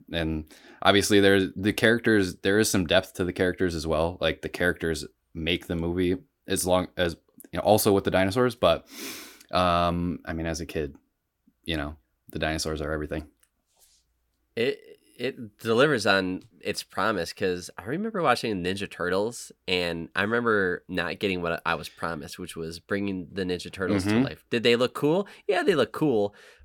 and obviously there's the characters there is some depth to the characters as well like the characters make the movie as long as you know also with the dinosaurs but um i mean as a kid you know the dinosaurs are everything it it delivers on its promise because i remember watching ninja turtles and i remember not getting what i was promised which was bringing the ninja turtles mm-hmm. to life did they look cool yeah they look cool